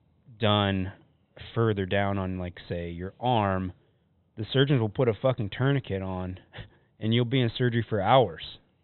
done further down on like say your arm the surgeons will put a fucking tourniquet on and you'll be in surgery for hours